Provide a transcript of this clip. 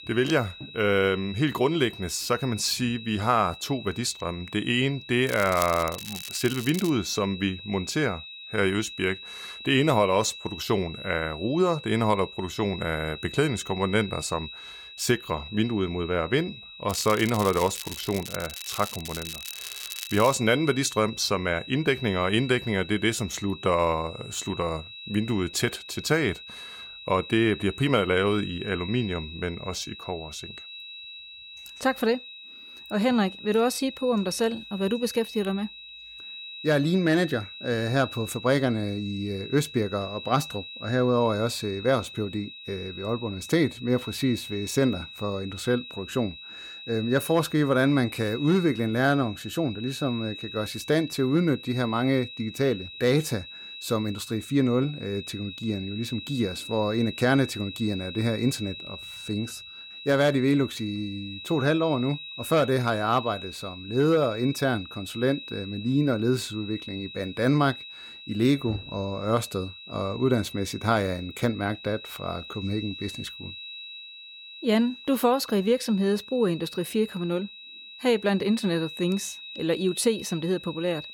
Det vil jeg. Helt grundlæggende, så kan man sige, at vi har to værdistrømme. Det ene, det er selve vinduet, som vi monterer her i Østbjerg. Det indeholder også produktion af ruder, det indeholder produktion af beklædningskomponenter, som sikrer vinduet mod hver og vind, og så indeholder det også produktion af trækkomponenter. Vi har også en anden værdistrøm, som er inddækninger, og inddækninger det er det, som slutter, slutter vinduet tæt til taget. Og det bliver primært lavet i aluminium, men også i kov og zink. Tak for det. Og Henrik, vil du også sige på om dig selv og hvad du beskæftiger dig med? Jeg er Lean Manager uh, her på fabrikkerne i uh, Østbirker og Brastrup, og herudover er jeg også uh, hverårs uh, ved Aalborg Universitet, mere præcis ved Center for Industriel Produktion. Uh, jeg forsker i, hvordan man kan udvikle en lærende organisation, der ligesom uh, kan gøre sig i stand til at udnytte de her mange digitale data, som Industri 4.0-teknologierne uh, jo ligesom giver os, hvor en af kerneteknologierne er det her Internet of Things. Jeg har været i Velux i to år nu, og før det har jeg arbejdet som leder og intern konsulent med lignende og ledelsesudvikling i ban Danmark, i Lego og Ørsted. Og uddannelsesmæssigt har jeg en mærke dat fra Copenhagen Business School. Jan, du forsker i virksomhedens industri 4.0. Her blandt Internet of Things, eller IOT, som det hedder populært.